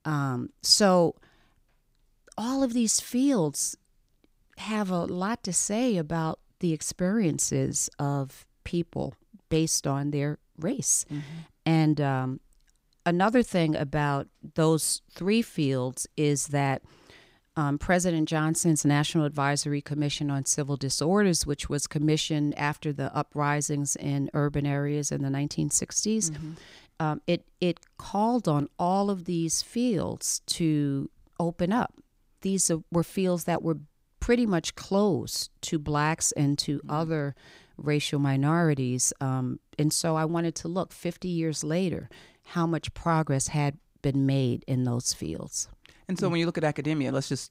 so all of these fields have a lot to say about the experiences of people based on their race. Mm-hmm. And um Another thing about those three fields is that um, President Johnson's National Advisory Commission on Civil Disorders, which was commissioned after the uprisings in urban areas in the 1960s, mm-hmm. um, it it called on all of these fields to open up. These were fields that were pretty much closed to blacks and to mm-hmm. other racial minorities. Um, and so, I wanted to look 50 years later how much progress had been made in those fields. and so when you look at academia let's just